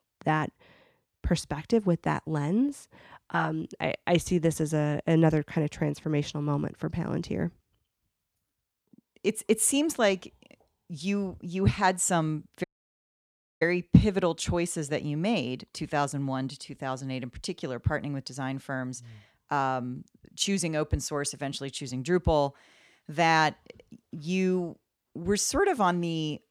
that perspective with that lens um, I, I see this as a another kind of transformational moment for palantir it's, it seems like you you had some very pivotal choices that you made 2001 to 2008 in particular partnering with design firms mm. Um, choosing open source eventually choosing drupal that you were sort of on the